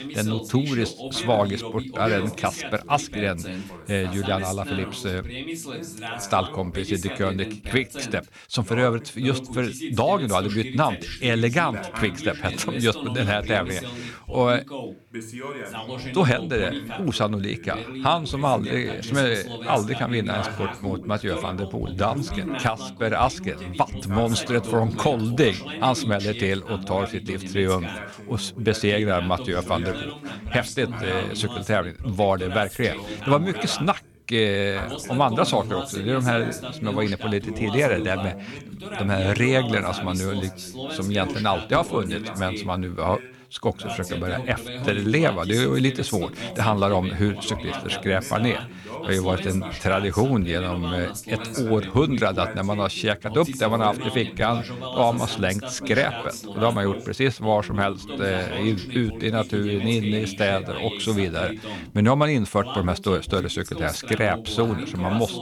den notoriskt svagesportaren Kasper Asgren, eh, Julian Alaphilippes eh, stallkompis i The Quickstep, som för övrigt just för dagen då hade bytt namn till Elegant Quickstep de just på den här tävlingen. Och, då händer det osannolika. Han som aldrig, som aldrig kan vinna en spurt mot Mathieu van der Poel, dansken, Kasper Asken, vattmonstret från Kolding, han smäller till och tar sitt livs triumf och besegrar Mathieu van der Poel. Häftigt eh, cykeltävling, var det verkligen. Det var mycket snack eh, om andra saker också, det är de här som jag var inne på lite tidigare, det med de här reglerna som man nu som egentligen alltid har funnits men som man nu ska också försöka börja efterleva. Det är ju lite svårt. Det handlar om hur cyklister skräpar ner. Det har ju varit en tradition genom ett århundrade att när man har käkat upp det man har haft i fickan då har man slängt skräpet. Och då har man gjort precis var som helst uh, ute i naturen, inne i städer och så vidare. Men nu har man infört på de här större cykeltära skräpzoner så man